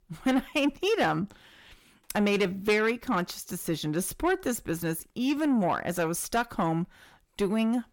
when i need them i made a very conscious decision to support this business even more as i was stuck home doing